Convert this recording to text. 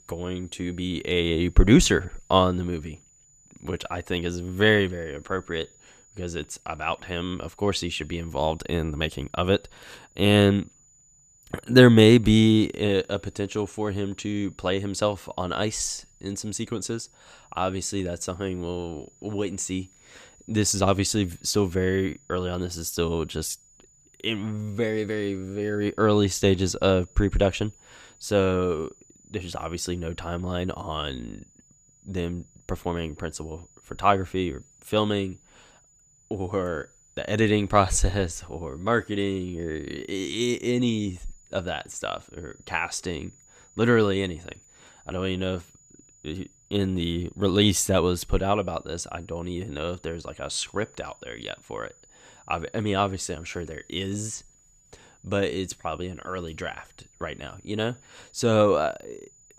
going to be a producer on the movie, which I think is very, very appropriate because it's about him. Of course, he should be involved in the making of it. And there may be a potential for him to play himself on ice in some sequences. Obviously, that's something we'll wait and see. This is obviously still very early on, this is still just in very, very, very early stages of pre production. So, there's obviously no timeline on them performing principal photography or filming or the editing process or marketing or any of that stuff or casting, literally anything. I don't even know if in the release that was put out about this, I don't even know if there's like a script out there yet for it. I mean, obviously, I'm sure there is. But it's probably an early draft right now, you know? So uh,